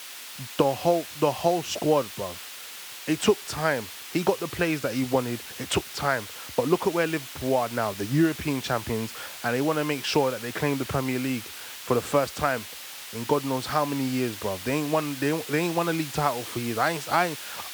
The whole the whole squad, bruv. It took time. He got the plays that he wanted. It took time. But look at where Liverpool are now, the European champions. And they want to make sure that they claim the Premier League for the first time in God knows how many years, bruv. They, they, they ain't won a league title for years. I ain't, I,